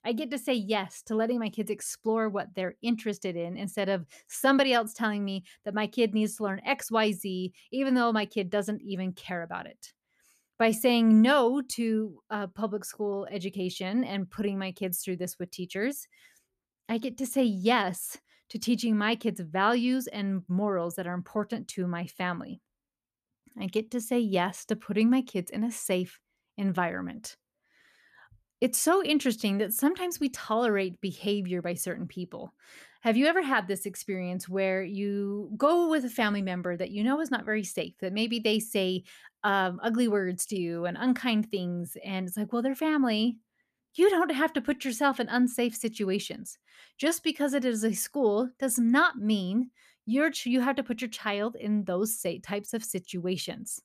I get to say yes to letting my kids explore what they're interested in instead of somebody else telling me that my kid needs to learn XYZ, even though my kid doesn't even care about it. By saying no to public school education and putting my kids through this with teachers, I get to say yes to teaching my kids values and morals that are important to my family. I get to say yes to putting my kids in a safe environment. It's so interesting that sometimes we tolerate behavior by certain people. Have you ever had this experience where you go with a family member that you know is not very safe, that maybe they say um, ugly words to you and unkind things? And it's like, well, they're family. You don't have to put yourself in unsafe situations. Just because it is a school does not mean you're, you have to put your child in those say, types of situations